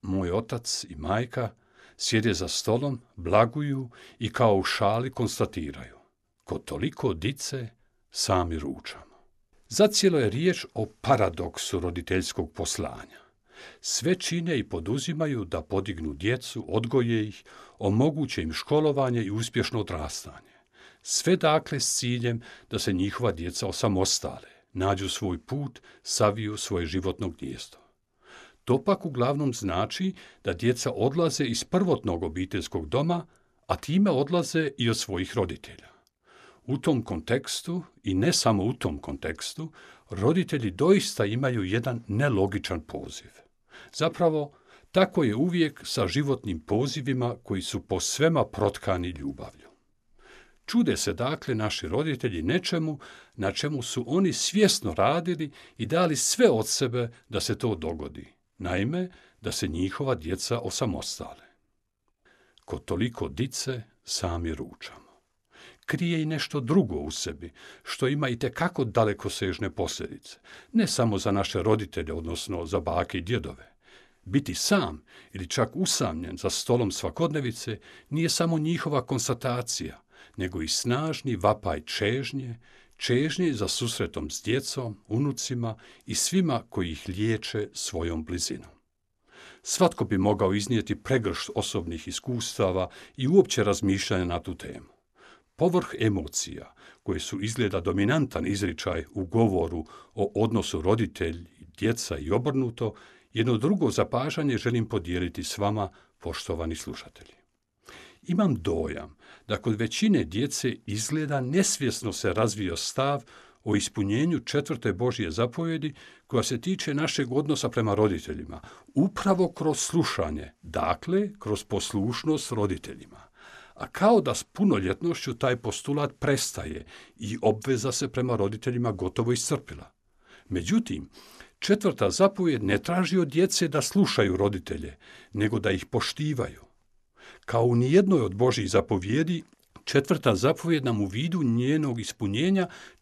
moj otac i majka, sjede za stolom, blaguju i kao u šali konstatiraju. Ko toliko dice, sami ručamo. Za cijelo je riječ o paradoksu roditeljskog poslanja. Sve čine i poduzimaju da podignu djecu, odgoje ih, omoguće im školovanje i uspješno odrastanje. Sve dakle s ciljem da se njihova djeca osamostale nađu svoj put, saviju svoje životno djesto. To pak uglavnom znači da djeca odlaze iz prvotnog obiteljskog doma, a time odlaze i od svojih roditelja. U tom kontekstu, i ne samo u tom kontekstu, roditelji doista imaju jedan nelogičan poziv. Zapravo, tako je uvijek sa životnim pozivima koji su po svema protkani ljubavlju. Čude se dakle naši roditelji nečemu na čemu su oni svjesno radili i dali sve od sebe da se to dogodi, naime, da se njihova djeca osamostale. Ko toliko dice, sami ručamo. Krije i nešto drugo u sebi, što ima i tekako dalekosežne posljedice, ne samo za naše roditelje, odnosno za bake i djedove. Biti sam ili čak usamljen za stolom svakodnevice nije samo njihova konstatacija, nego i snažni vapaj čežnje, čežnje za susretom s djecom, unucima i svima koji ih liječe svojom blizinom. Svatko bi mogao iznijeti pregršt osobnih iskustava i uopće razmišljanja na tu temu. Povrh emocija, koje su izgleda dominantan izričaj u govoru o odnosu roditelj, djeca i obrnuto, jedno drugo zapažanje želim podijeliti s vama, poštovani slušatelji. Imam dojam da kod većine djece izgleda nesvjesno se razvio stav o ispunjenju četvrte Božje zapovjedi koja se tiče našeg odnosa prema roditeljima upravo kroz slušanje, dakle kroz poslušnost roditeljima, a kao da s punoljetnošću taj postulat prestaje i obveza se prema roditeljima gotovo iscrpila. Međutim, četvrta zapovjed ne traži od djece da slušaju roditelje nego da ih poštivaju kao u nijednoj od božjih zapovijedi četvrta zapovijed nam u vidu njenog ispunjenja